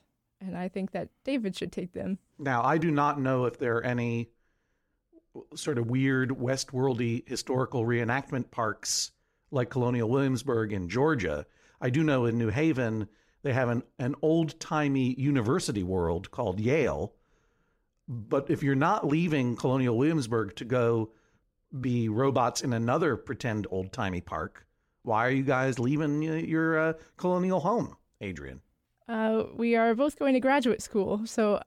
And I think that David should take them. Now, I do not know if there are any sort of weird Westworldly historical reenactment parks. Like Colonial Williamsburg in Georgia. I do know in New Haven, they have an, an old timey university world called Yale. But if you're not leaving Colonial Williamsburg to go be robots in another pretend old timey park, why are you guys leaving your uh, colonial home, Adrian? Uh, we are both going to graduate school. So